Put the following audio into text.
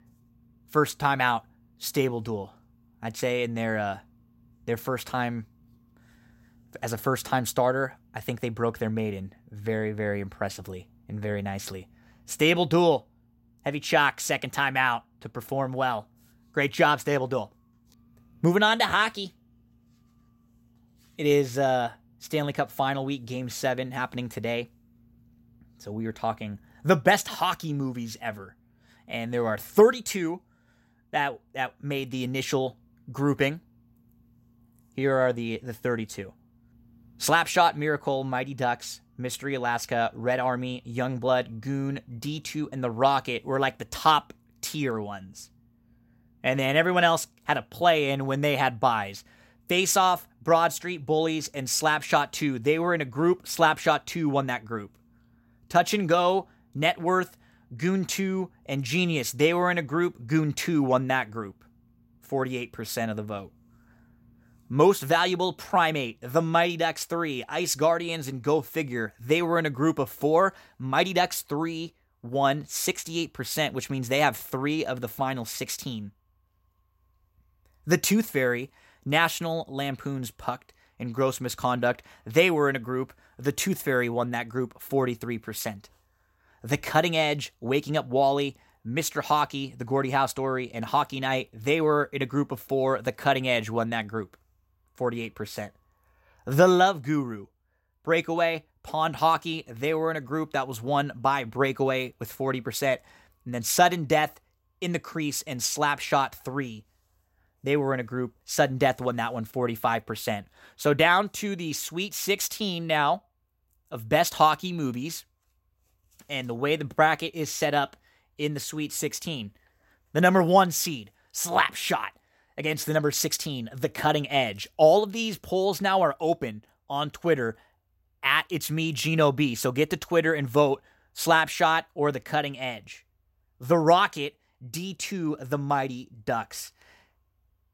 First Time Out, Stable Duel. I'd say in their uh, their first time as a first time starter, I think they broke their maiden very very impressively and very nicely. Stable Duel, Heavy Chock, second time out to perform well. Great job, Stable Duel. Moving on to hockey. It is uh Stanley Cup final week game seven happening today. So we are talking the best hockey movies ever. And there are 32 that that made the initial grouping. Here are the, the 32. Slapshot, Miracle, Mighty Ducks, Mystery Alaska, Red Army, Youngblood, Goon, D2, and The Rocket were like the top-tier ones. And then everyone else had a play-in when they had buys. Faceoff. Broad Street Bullies and Slapshot 2. They were in a group. Slapshot 2 won that group. Touch and Go, Networth, Goon 2, and Genius. They were in a group. Goon 2 won that group. 48% of the vote. Most Valuable Primate, the Mighty Ducks 3, Ice Guardians, and Go Figure. They were in a group of 4. Mighty Ducks 3 won 68%, which means they have 3 of the final 16. The Tooth Fairy. National Lampoon's Pucked And Gross Misconduct They were in a group The Tooth Fairy won that group 43% The Cutting Edge, Waking Up Wally Mr. Hockey, The Gordy Howe Story And Hockey Night They were in a group of 4 The Cutting Edge won that group 48% The Love Guru Breakaway, Pond Hockey They were in a group that was won by Breakaway With 40% And then Sudden Death, In The Crease And Slapshot 3 they were in a group, Sudden Death won that one 45%, so down to The Sweet 16 now Of Best Hockey Movies And the way the bracket is Set up in the Sweet 16 The number 1 seed Slapshot against the number 16 The Cutting Edge, all of these Polls now are open on Twitter At It's Me Geno B So get to Twitter and vote Slapshot or The Cutting Edge The Rocket D2 The Mighty Ducks